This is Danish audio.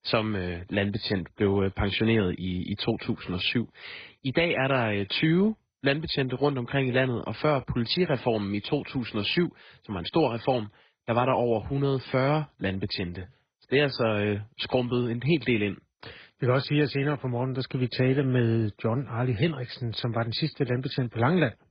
som øh, landbetjent blev pensioneret i i 2007. I dag er der øh, 20 landbetjente rundt omkring i landet og før politireformen i 2007 som var en stor reform, der var der over 140 landbetjente. Så det er altså øh, skrumpet en hel del ind. Vi kan også sige, at senere på morgen. der skal vi tale med John Arly Henriksen, som var den sidste landbetjent på Langland.